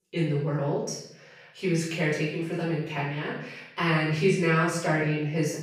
in the world. He was caretaking for them in Kenya, and he's now starting his